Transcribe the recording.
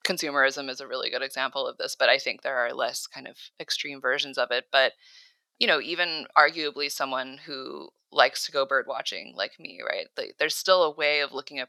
Consumerism is a really good example of this, but I think there are less kind of extreme versions of it, but you know even arguably someone who likes to go bird watching like me, right? Like, there's still a way of looking